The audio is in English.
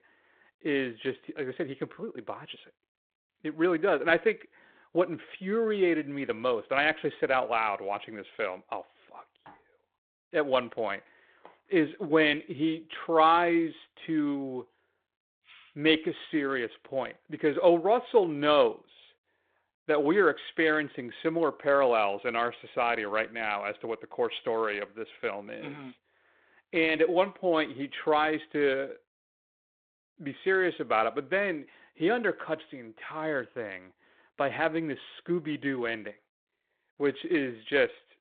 is just, like I said, he completely botches it. It really does. And I think what infuriated me the most, and I actually said out loud watching this film, oh, fuck you, at one point, is when he tries to make a serious point. Because, oh, Russell knows. That we are experiencing similar parallels in our society right now as to what the core story of this film is. Mm-hmm. And at one point, he tries to be serious about it, but then he undercuts the entire thing by having this Scooby Doo ending, which is just,